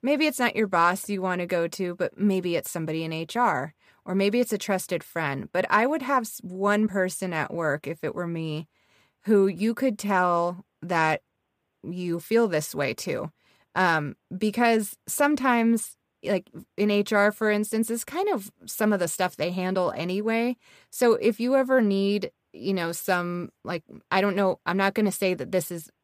maybe it's not your boss you want to go to but maybe it's somebody in hr or maybe it's a trusted friend but i would have one person at work if it were me who you could tell that you feel this way too um, because sometimes like in hr for instance is kind of some of the stuff they handle anyway so if you ever need you know some like i don't know i'm not going to say that this is